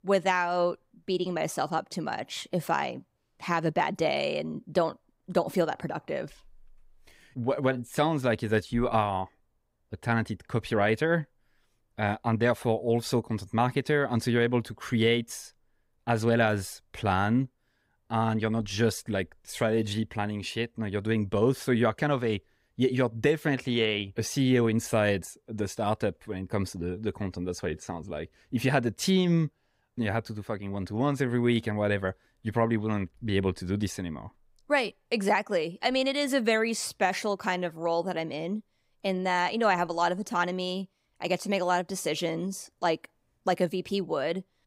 without beating myself up too much if I have a bad day and don't don't feel that productive. What, what it sounds like is that you are a talented copywriter uh, and therefore also content marketer, and so you're able to create as well as plan. And you're not just like strategy planning shit. No, you're doing both. So you are kind of a. You're definitely a, a CEO inside the startup when it comes to the, the content. That's what it sounds like. If you had a team, you had to do fucking one to ones every week and whatever. You probably wouldn't be able to do this anymore. Right, exactly. I mean, it is a very special kind of role that I'm in, in that you know I have a lot of autonomy. I get to make a lot of decisions, like like a VP would.